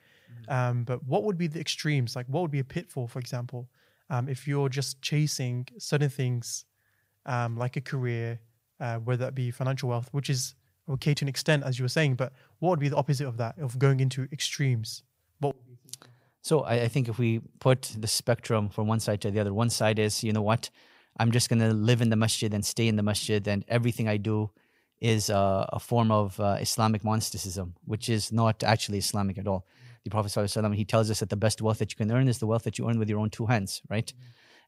Um, but what would be the extremes? Like what would be a pitfall, for example? Um, if you're just chasing certain things, um, like a career, uh, whether it be financial wealth, which is okay to an extent, as you were saying, but what would be the opposite of that, of going into extremes? What would so I, I think if we put the spectrum from one side to the other, one side is you know what, I'm just going to live in the masjid and stay in the masjid, and everything I do is a, a form of uh, Islamic monasticism, which is not actually Islamic at all. The Prophet ﷺ, he tells us that the best wealth that you can earn is the wealth that you earn with your own two hands, right?